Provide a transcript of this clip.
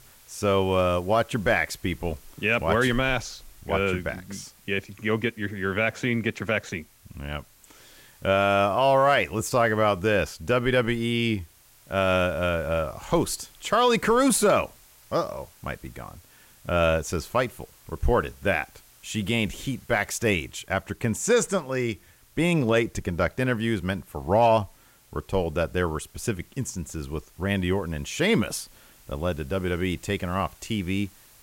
So uh, watch your backs, people. Yeah, wear your mask. Watch uh, your backs. Yeah, if you go get your, your vaccine, get your vaccine. Yeah. Uh, all right, let's talk about this. WWE uh, uh, uh, host Charlie Caruso. Uh oh, might be gone. It uh, says Fightful reported that she gained heat backstage after consistently being late to conduct interviews meant for Raw we're told that there were specific instances with randy orton and Sheamus that led to wwe taking her off tv